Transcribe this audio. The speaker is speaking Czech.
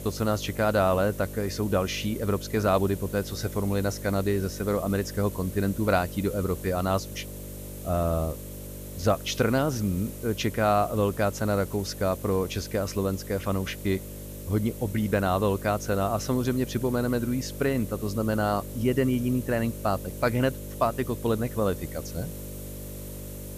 to, co nás čeká dále, tak jsou další evropské závody po té, co se Formule 1 z Kanady ze severoamerického kontinentu vrátí do Evropy a nás už uh, za 14 dní čeká velká cena Rakouska pro české a slovenské fanoušky, hodně oblíbená velká cena a samozřejmě připomeneme druhý sprint a to znamená jeden jediný trénink v pátek, pak hned v pátek odpoledne kvalifikace